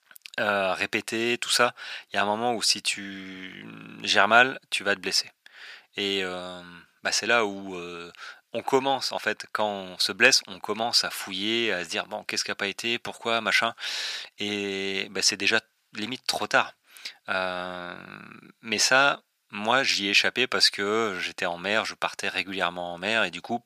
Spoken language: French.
répéter, tout ça, il y a un moment où si tu gères mal, tu vas te blesser. Et euh, bah, c'est là où... Euh, on commence, en fait, quand on se blesse, on commence à fouiller, à se dire, bon, qu'est-ce qui n'a pas été, pourquoi, machin. Et ben, c'est déjà limite trop tard. Euh, mais ça, moi, j'y ai échappé parce que j'étais en mer, je partais régulièrement en mer, et du coup,